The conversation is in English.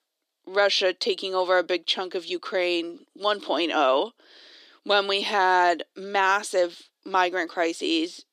Russia taking over a big chunk of Ukraine 1.0, when we had massive migrant crises